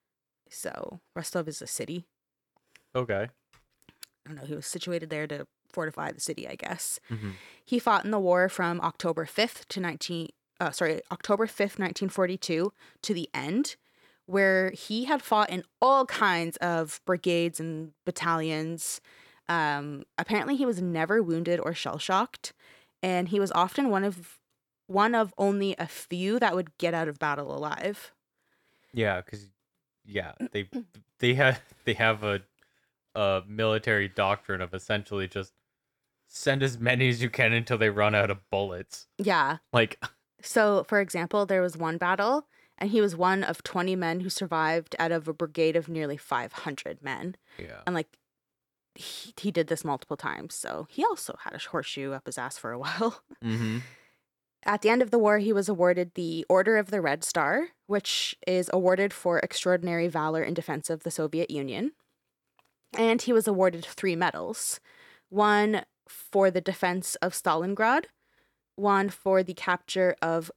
So Rostov is a city. Okay. I don't know. He was situated there to fortify the city, I guess. Mm-hmm. He fought in the war from October 5th to 19, uh, sorry, October 5th, 1942 to the end, where he had fought in all kinds of brigades and battalions. Um, apparently, he was never wounded or shell-shocked and he was often one of one of only a few that would get out of battle alive. Yeah, cuz yeah, they they have they have a a military doctrine of essentially just send as many as you can until they run out of bullets. Yeah. Like so for example, there was one battle and he was one of 20 men who survived out of a brigade of nearly 500 men. Yeah. And like he, he did this multiple times so he also had a horseshoe up his ass for a while mm-hmm. at the end of the war he was awarded the order of the red star which is awarded for extraordinary valor in defense of the soviet union and he was awarded three medals one for the defense of stalingrad one for the capture of